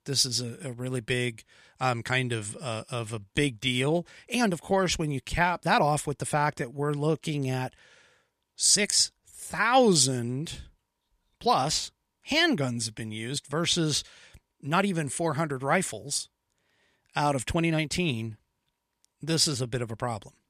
this is a, a really big, um, kind of uh, of a big deal. And of course, when you cap that off with the fact that we're looking at six thousand plus handguns have been used versus not even four hundred rifles out of twenty nineteen, this is a bit of a problem.